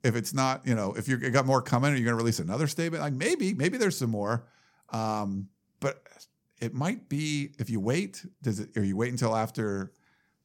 if it's not you know if you got more coming are you going to release another statement like maybe maybe there's some more um but it might be if you wait does it or you wait until after